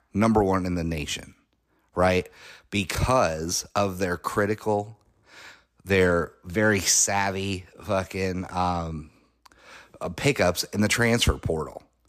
Number one in the nation, right? Because of their critical, their very savvy fucking um, uh, pickups in the transfer portal.